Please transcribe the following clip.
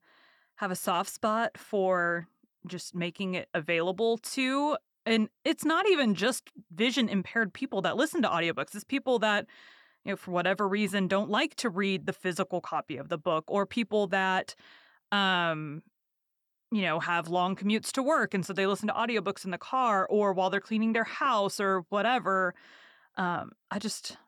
have a soft spot for just making it available to and it's not even just vision impaired people that listen to audiobooks. It's people that you know for whatever reason don't like to read the physical copy of the book or people that um you know have long commutes to work and so they listen to audiobooks in the car or while they're cleaning their house or whatever um i just